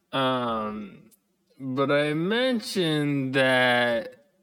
but I mentioned that